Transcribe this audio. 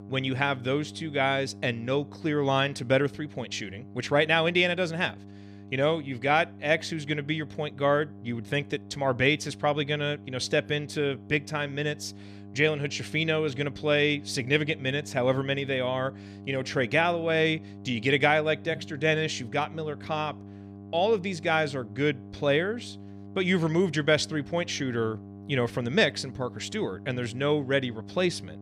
when you have those two guys and no clear line to better three point shooting, which right now Indiana doesn't have. You know, you've got X who's going to be your point guard. You would think that Tamar Bates is probably going to, you know, step into big time minutes. Jalen Hood is going to play significant minutes, however many they are. You know, Trey Galloway, do you get a guy like Dexter Dennis? You've got Miller Kopp. All of these guys are good players but you've removed your best three-point shooter, you know, from the mix in Parker Stewart and there's no ready replacement.